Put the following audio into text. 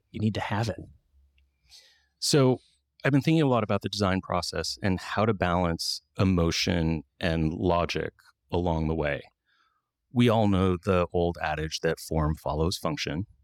you need to have it. So, I've been thinking a lot about the design process and how to balance emotion and logic along the way. We all know the old adage that form follows function.